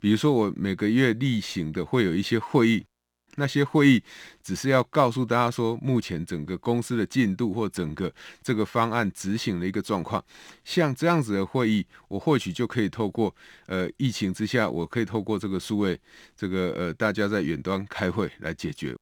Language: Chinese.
比如说，我每个月例行的会有一些会议。那些会议只是要告诉大家说，目前整个公司的进度或整个这个方案执行的一个状况。像这样子的会议，我或许就可以透过呃疫情之下，我可以透过这个数位，这个呃大家在远端开会来解决